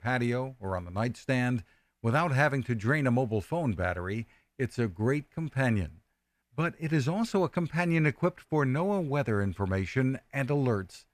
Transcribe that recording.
patio or on the nightstand, Without having to drain a mobile phone battery, it's a great companion. But it is also a companion equipped for NOAA weather information and alerts